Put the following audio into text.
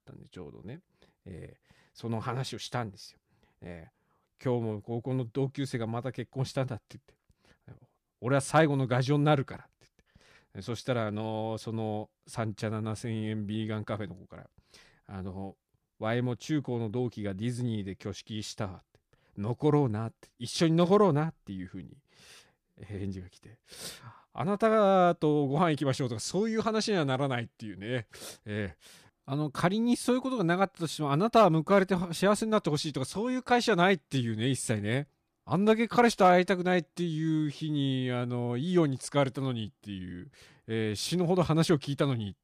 たんでちょうどねえその話をしたんですよ、え。ー今日も高校の同級生がまたた結婚したんだって言ってて言「俺は最後の牙城になるから」って言ってそしたらあのー、その三茶七千円ヴィーガンカフェの子から「あのー、わいも中高の同期がディズニーで挙式したって「残ろうな」って「一緒に残ろうな」っていうふうに返事が来て「あなたとご飯行きましょう」とかそういう話にはならないっていうね、ええあの、仮にそういうことがなかったとしても、あなたは報われて幸せになってほしいとか、そういう会社ないっていうね、一切ね。あんだけ彼氏と会いたくないっていう日に、あの、いいように使われたのにっていう、えー、死ぬほど話を聞いたのにっ